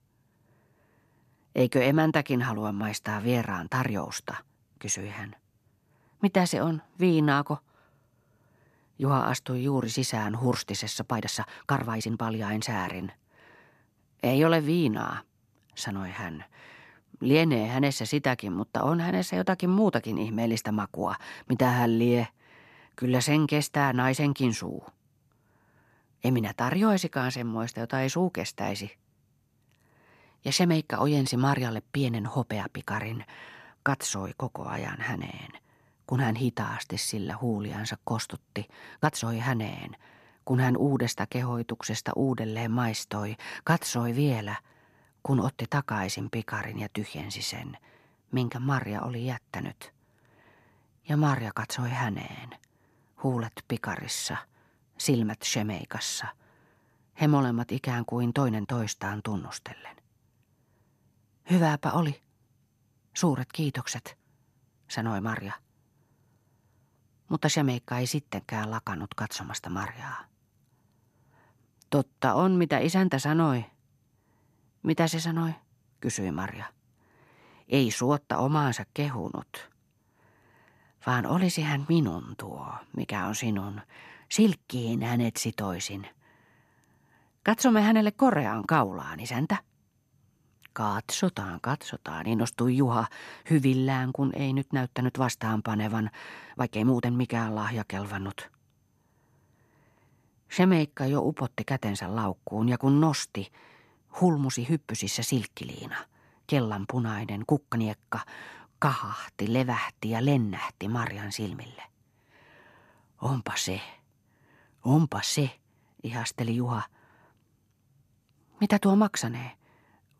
Eikö emäntäkin halua maistaa vieraan tarjousta? kysyi hän. Mitä se on? Viinaako? Juha astui juuri sisään hurstisessa paidassa karvaisin paljain säärin. Ei ole viinaa, sanoi hän. Lienee hänessä sitäkin, mutta on hänessä jotakin muutakin ihmeellistä makua, mitä hän lie. Kyllä sen kestää naisenkin suu. En minä tarjoisikaan semmoista, jota ei suu kestäisi. Ja se meikka ojensi Marjalle pienen hopeapikarin, katsoi koko ajan häneen kun hän hitaasti sillä huuliansa kostutti, katsoi häneen, kun hän uudesta kehoituksesta uudelleen maistoi, katsoi vielä, kun otti takaisin pikarin ja tyhjensi sen, minkä Marja oli jättänyt. Ja Marja katsoi häneen, huulet pikarissa, silmät shemeikassa, he molemmat ikään kuin toinen toistaan tunnustellen. Hyvääpä oli, suuret kiitokset, sanoi Marja mutta meikka ei sittenkään lakanut katsomasta marjaa. Totta on, mitä isäntä sanoi. Mitä se sanoi? kysyi Marja. Ei suotta omaansa kehunut. Vaan olisi hän minun tuo, mikä on sinun. Silkkiin hänet sitoisin. Katsomme hänelle koreaan kaulaan, isäntä. Katsotaan, katsotaan, innostui Juha hyvillään, kun ei nyt näyttänyt vastaanpanevan. Vaikkei muuten mikään lahja kelvannut. Siemeikka jo upotti kätensä laukkuun ja kun nosti, hulmusi hyppysissä silkkiliina. Kellan punainen kukkaniekka kahahti, levähti ja lennähti Marjan silmille. Onpa se, onpa se, ihasteli Juha. Mitä tuo maksanee,